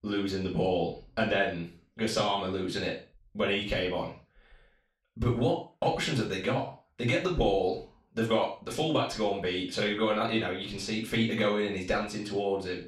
losing the ball and then gusama losing it when he came on but what options have they got? They get the ball, they've got the fullback to go and beat. So you're going you know, you can see feet are going and he's dancing towards him.